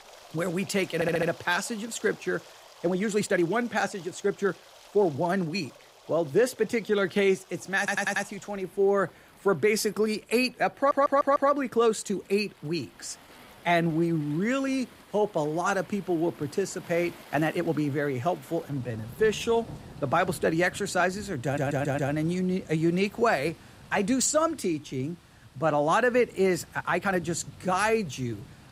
where we take in a passage of scripture and we usually study one passage of scripture for one week. Well, this particular case, it's Matthew 24 for basically eight, uh, probably close to eight weeks. And we really hope a lot of people will participate and that it will be very helpful and beneficial. The Bible study exercises are done in uni- a unique way. I do some teaching, but a lot of it is I, I kind of just guide you.